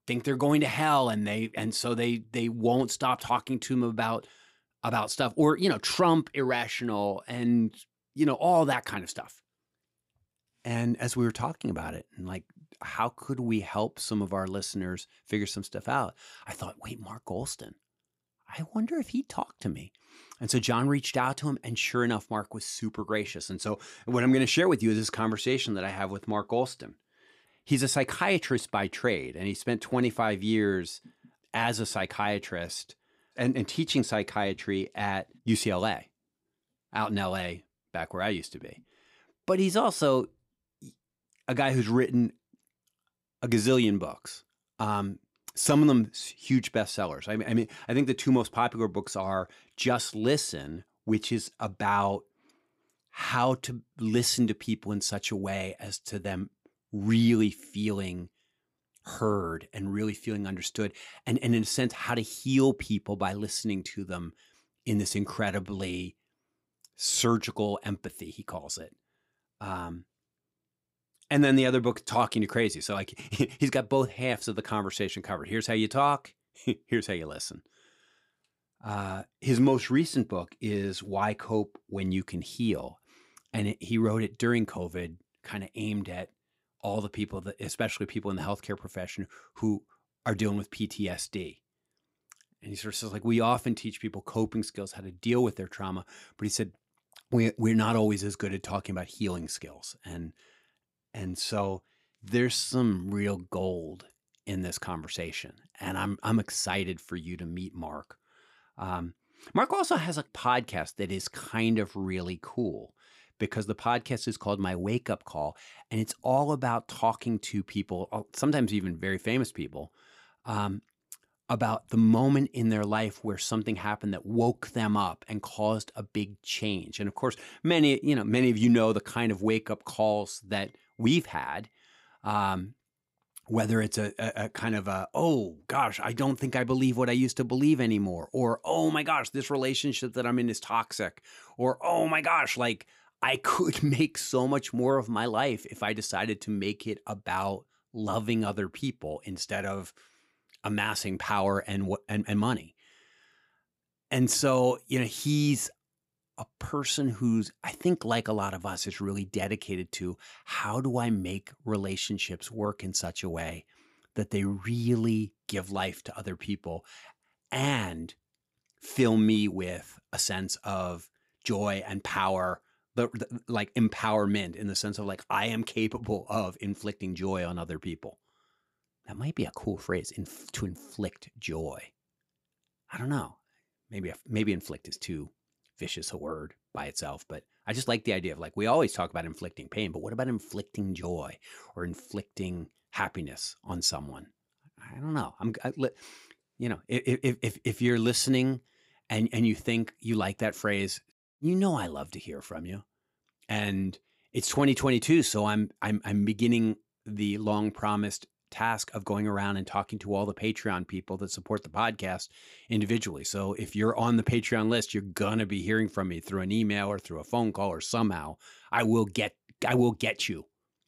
think they're going to hell and they and so they they won't stop talking to them about about stuff or you know Trump irrational and you know all that kind of stuff And as we were talking about it and like how could we help some of our listeners figure some stuff out I thought wait Mark Goldston. I wonder if he'd talk to me. And so John reached out to him, and sure enough, Mark was super gracious. And so, what I'm going to share with you is this conversation that I have with Mark Olston. He's a psychiatrist by trade, and he spent 25 years as a psychiatrist and, and teaching psychiatry at UCLA, out in LA, back where I used to be. But he's also a guy who's written a gazillion books. Um, some of them huge bestsellers. I mean, I think the two most popular books are "Just Listen," which is about how to listen to people in such a way as to them really feeling heard and really feeling understood, and, and in a sense, how to heal people by listening to them in this incredibly surgical empathy. He calls it. Um, and then the other book, Talking to Crazy. So, like, he's got both halves of the conversation covered. Here's how you talk, here's how you listen. Uh, his most recent book is Why Cope When You Can Heal. And it, he wrote it during COVID, kind of aimed at all the people, that, especially people in the healthcare profession who are dealing with PTSD. And he sort of says, like, we often teach people coping skills, how to deal with their trauma, but he said, we, we're not always as good at talking about healing skills. And and so there's some real gold in this conversation. And I'm, I'm excited for you to meet Mark. Um, Mark also has a podcast that is kind of really cool because the podcast is called My Wake Up Call. And it's all about talking to people, sometimes even very famous people. Um, about the moment in their life where something happened that woke them up and caused a big change, and of course, many you know, many of you know the kind of wake-up calls that we've had. Um, whether it's a, a, a kind of a oh gosh, I don't think I believe what I used to believe anymore, or oh my gosh, this relationship that I'm in is toxic, or oh my gosh, like I could make so much more of my life if I decided to make it about loving other people instead of amassing power and what and, and money. And so you know he's a person who's, I think like a lot of us is really dedicated to how do I make relationships work in such a way that they really give life to other people and fill me with a sense of joy and power, like empowerment in the sense of like I am capable of inflicting joy on other people. That might be a cool phrase inf- to inflict joy. I don't know. Maybe maybe inflict is too vicious a word by itself. But I just like the idea of like we always talk about inflicting pain, but what about inflicting joy or inflicting happiness on someone? I don't know. I'm I, you know if, if if you're listening and and you think you like that phrase, you know I love to hear from you. And it's 2022, so I'm I'm, I'm beginning the long promised task of going around and talking to all the patreon people that support the podcast individually so if you're on the patreon list you're going to be hearing from me through an email or through a phone call or somehow i will get i will get you